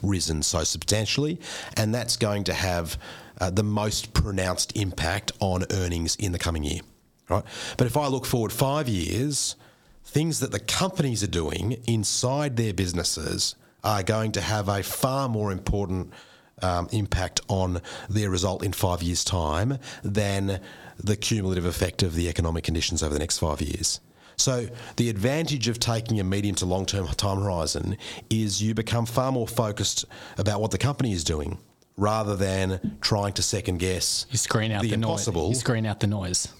risen so substantially, and that's going to have uh, the most pronounced impact on earnings in the coming year, right? But if I look forward five years, Things that the companies are doing inside their businesses are going to have a far more important um, impact on their result in five years' time than the cumulative effect of the economic conditions over the next five years. So, the advantage of taking a medium to long term time horizon is you become far more focused about what the company is doing rather than trying to second guess you screen out the, out the impossible. Noise. You screen out the noise.